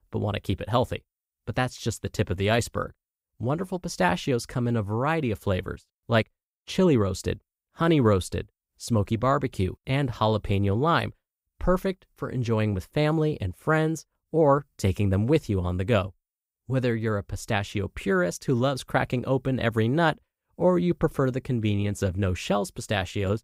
but want to keep it healthy. But that's just the tip of the iceberg. Wonderful pistachios come in a variety of flavors. Like chili roasted, honey roasted, smoky barbecue, and jalapeno lime, perfect for enjoying with family and friends or taking them with you on the go. Whether you're a pistachio purist who loves cracking open every nut or you prefer the convenience of no shells pistachios,